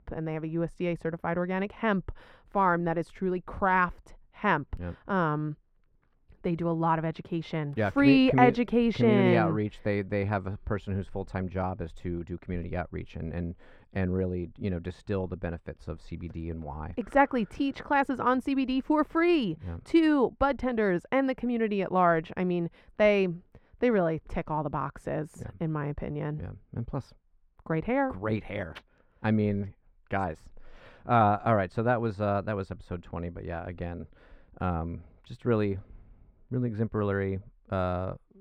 and they have a USDA certified organic hemp farm that is truly craft hemp. Yeah. Um, they do a lot of education, yeah, commu- free commu- education, community outreach. They they have a person whose full time job is to do community outreach and, and and really you know distill the benefits of CBD and why exactly teach classes on CBD for free yeah. to bud tenders and the community at large. I mean they they really tick all the boxes yeah. in my opinion. Yeah, and plus, great hair, great hair. I mean, guys. Uh, all right, so that was uh, that was episode twenty, but yeah, again, um, just really really exemplary uh